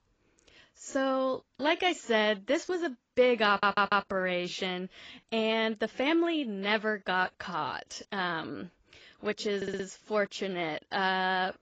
so, like I said, this was a big operation, and the family never got caught, um, which is fortunate. Uh,